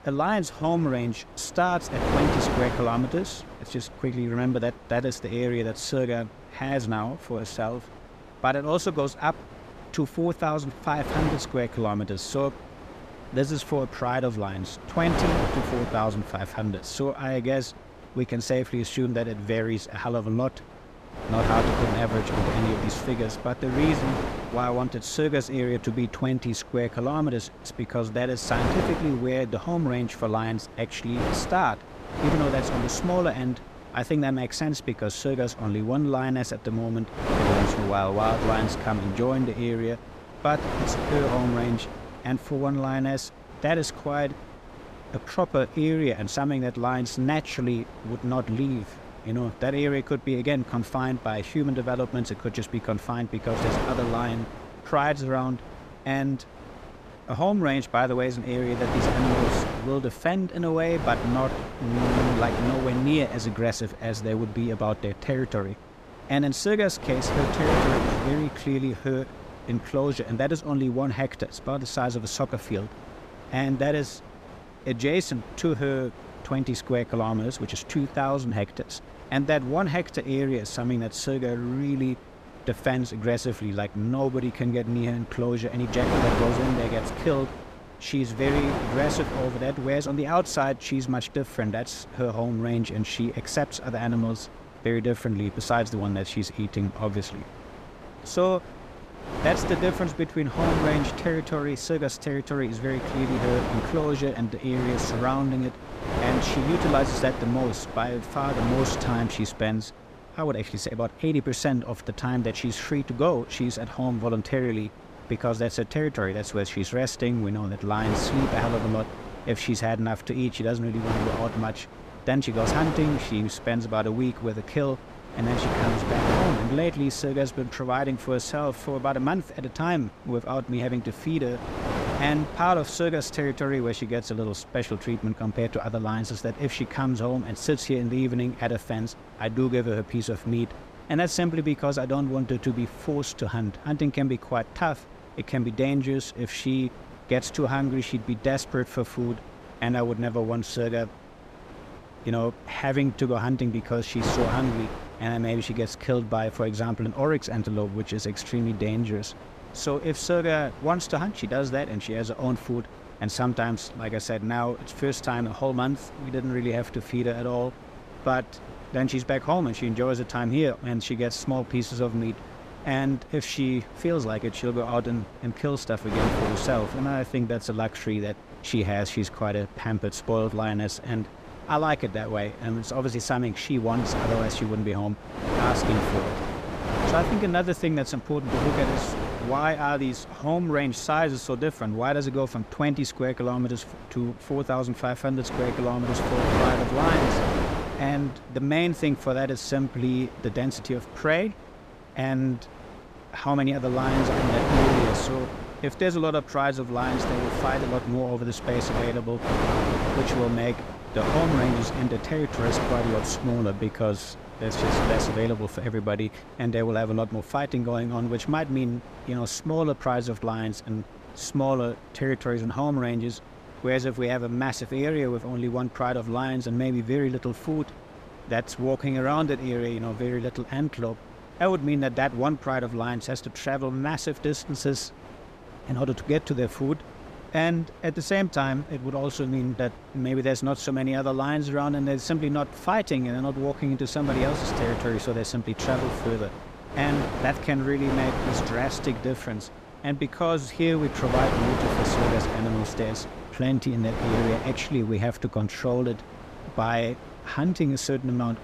alliance home range starts at 20 square kilometers let's just quickly remember that that is the area that serga has now for herself but it also goes up to 4500 square kilometers so this is for a pride of lions 20 to 4500 so i guess we can safely assume that it varies a hell of a lot not hard to put an average onto any of these figures but the reason why i wanted sergas area to be 20 square kilometers is because that is scientifically where the home range for lions actually start even though that's on the smaller end i think that makes sense because sergas only one lioness at the moment every once in a while wild lions come and join the area but it's her home range and for one lioness that is quite a proper area and something that lions naturally would not leave you know, that area could be again confined by human developments. It could just be confined because there's other lion prides around. And a home range, by the way, is an area that these animals will defend in a way, but not mm, like nowhere near as aggressive as they would be about their territory. And in Serga's case, her territory is very clearly her enclosure. And that is only one hectare, it's about the size of a soccer field. And that is adjacent to her. 20 square kilometers, which is 2000 hectares. and that one hectare area is something that serga really defends aggressively. like, nobody can get near her enclosure. any jackal that goes in there gets killed. she's very aggressive over that. whereas on the outside, she's much different. that's her home range, and she accepts other animals very differently, besides the one that she's eating, obviously. so that's the difference between home range territory. serga's territory is very clearly her enclosure and the area surrounding it. And she utilizes that the most, by far the most time she spends. I would actually say about 80% of the time that she's free to go, she's at home voluntarily because that's her territory. That's where she's resting. We know that lions sleep a hell of a lot. If she's had enough to eat, she doesn't really want to go out much. Then she goes hunting. She spends about a week with a kill and then she comes back home. And lately, Serga has been providing for herself for about a month at a time without me having to feed her. And part of Serga's territory, where she gets a little special treatment compared to other lions, is that if she comes home and sits here in the evening at a fence, I do give her a piece of meat. And that's simply because I don't want her to be forced to hunt. Hunting can be quite tough, it can be dangerous. If she gets too hungry, she'd be desperate for food. And I would never want Serga, you know, having to go hunting because she's so hungry. And then maybe she gets killed by, for example, an Oryx antelope, which is extremely dangerous. So if Serga wants to hunt, she does that, and she has her own food. And sometimes, like I said, now it's first time a whole month. We didn't really have to feed her at all. But then she's back home, and she enjoys the time here, and she gets small pieces of meat. And if she feels like it, she'll go out and, and kill stuff again for herself. And I think that's a luxury that she has. She's quite a pampered, spoiled lioness, and I like it that way. And it's obviously something she wants, otherwise she wouldn't be home asking for it. So I think another thing that's important to look at is why are these home range sizes so different? Why does it go from 20 square kilometers to 4500 square kilometers for a pride of lions? And the main thing for that is simply the density of prey and how many other lions are in that area. So if there's a lot of pride of lions, they will fight a lot more over the space available, which will make the home ranges and the territories quite a lot smaller because there's just less available for everybody and they will have a lot more fighting going on which might mean You know, smaller prides of lions and smaller territories and home ranges. Whereas, if we have a massive area with only one pride of lions and maybe very little food that's walking around that area, you know, very little antelope, that would mean that that one pride of lions has to travel massive distances in order to get to their food. And at the same time, it would also mean that maybe there's not so many other lions around and they're simply not fighting and they're not walking into somebody else's territory, so they simply travel further. And that can really make this drastic difference. And because here we provide water for Serga's animals, there's plenty in that area. Actually, we have to control it by hunting a certain amount